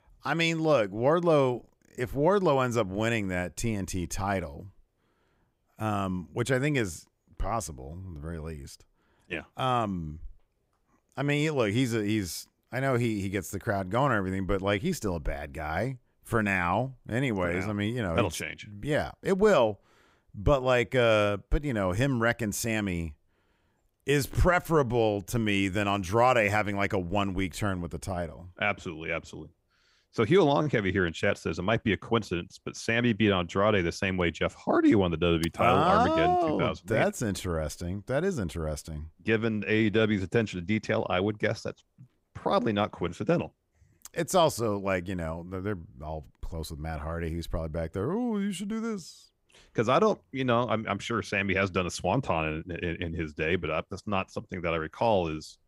I mean, look, Wardlow. If Wardlow ends up winning that TNT title, um, which I think is possible at the very least. Yeah. Um, I mean, look, he's a he's. I know he he gets the crowd going and everything, but like, he's still a bad guy. For now, anyways, For now. I mean, you know, that'll change. Yeah, it will, but like, uh, but you know, him wrecking Sammy is preferable to me than Andrade having like a one week turn with the title. Absolutely, absolutely. So, Hugh Alonkevy here in chat says it might be a coincidence, but Sammy beat Andrade the same way Jeff Hardy won the WWE title in oh, Armageddon in two thousand. That's interesting. That is interesting. Given AEW's attention to detail, I would guess that's probably not coincidental. It's also like, you know, they're all close with Matt Hardy. He's probably back there. Oh, you should do this. Because I don't, you know, I'm, I'm sure Sammy has done a swanton in, in, in his day, but I, that's not something that I recall is,